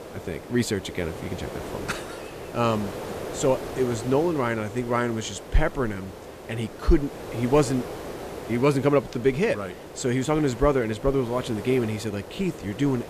I think research again if you can check that for me. Um so it was Nolan Ryan, and I think Ryan was just peppering him and he couldn't he wasn't he wasn't coming up with the big hit. Right. So he was talking to his brother, and his brother was watching the game and he said, like Keith, you're doing